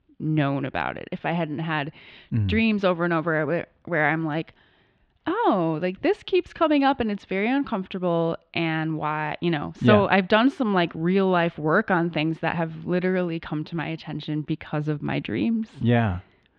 known about it if I hadn't had mm-hmm. dreams over and over where I'm like, oh, like this keeps coming up and it's very uncomfortable. And why, you know? So yeah. I've done some like real life work on things that have literally come to my attention because of my dreams. Yeah.